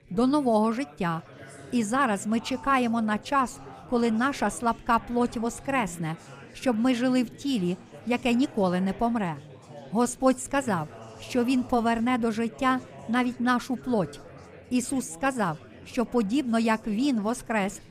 до нового життя. І зараз ми чекаємо на час, коли наша слабка плоть воскресне, щоб ми жили в тілі, яке ніколи не помре. Господь сказав, що Він поверне до життя навіть нашу плоть. Ісус сказав, що, подібно як Він Воскрес.